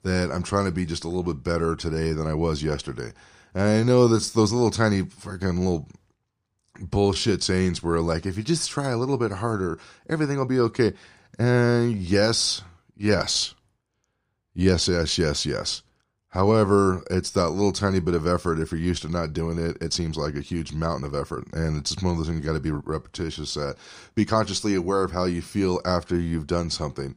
That I'm trying to be just a little bit better today than I was yesterday. And I know that's those little tiny freaking little Bullshit sayings were like, if you just try a little bit harder, everything will be okay. And yes, yes, yes, yes, yes, yes. However, it's that little tiny bit of effort. If you're used to not doing it, it seems like a huge mountain of effort. And it's one of those things you got to be repetitious at. Be consciously aware of how you feel after you've done something.